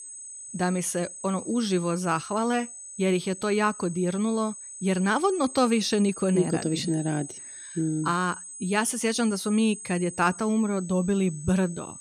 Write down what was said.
da mi se ono uživo zahvale jer ih je to jako dirnulo. Jer navodno to više niko ne. Niko radi. To više ne radi. Mm. A ja se sjećam da smo mi kad je tata umro, dobili brdo,